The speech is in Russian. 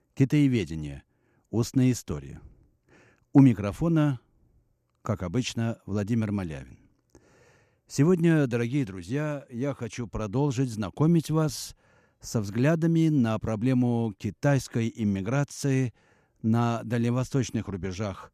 «Китаеведение. Устная история». У микрофона, как обычно, Владимир Малявин. Сегодня, дорогие друзья, я хочу продолжить знакомить вас со взглядами на проблему китайской иммиграции на дальневосточных рубежах